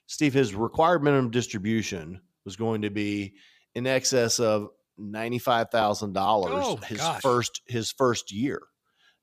Steve, his required minimum distribution was going to be in excess of ninety-five thousand oh, dollars his gosh. first his first year.